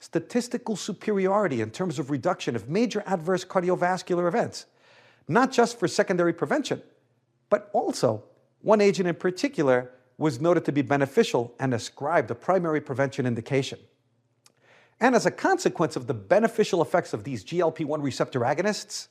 statistical superiority in terms of reduction of major adverse cardiovascular events, not just for secondary prevention, but also one agent in particular was noted to be beneficial and ascribed a primary prevention indication. And as a consequence of the beneficial effects of these GLP 1 receptor agonists,